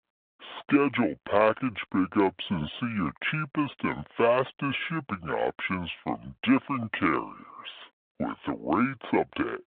Schedule package pickups and see your cheapest and fastest shipping options from different carriers. With rates up to